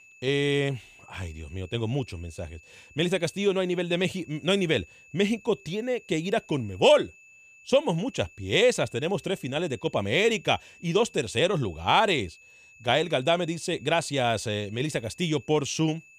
Eh, ay, Dios mío, tengo muchos mensajes. Melissa Castillo, no hay nivel de México. Meji- no hay nivel. México tiene que ir a Conmebol. Somos muchas piezas, tenemos tres finales de Copa América y dos terceros lugares. Gael Galdame dice, gracias, eh, Melissa Castillo, por su...